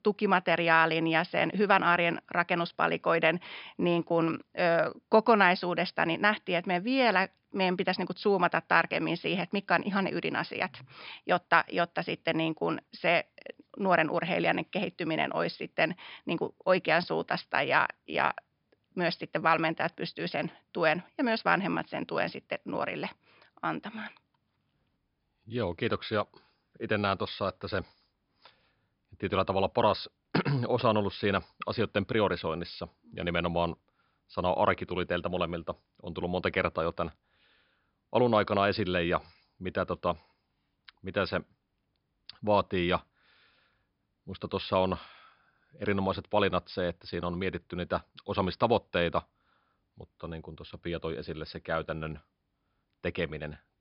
tukimateriaalin ja sen hyvän arjen rakennuspalikoiden niin kuin, ö, kokonaisuudesta, niin nähtiin, että me vielä meidän pitäisi niin zoomata tarkemmin siihen, että mitkä on ihan ne ydinasiat, jotta, jotta sitten niin kuin se nuoren urheilijan kehittyminen olisi sitten niin oikean suutasta ja, ja myös sitten valmentajat pystyvät sen tuen ja myös vanhemmat sen tuen sitten nuorille antamaan. Joo, kiitoksia. Itse näen tuossa, että se tietyllä tavalla paras osa on ollut siinä asioiden priorisoinnissa ja nimenomaan sanoa arki tuli teiltä molemmilta, on tullut monta kertaa jo alun aikana esille ja mitä, tota, mitä se vaatii ja muista tuossa on erinomaiset valinnat se, että siinä on mietitty niitä osaamistavoitteita, mutta niin kuin tuossa Pia toi esille se käytännön tekeminen,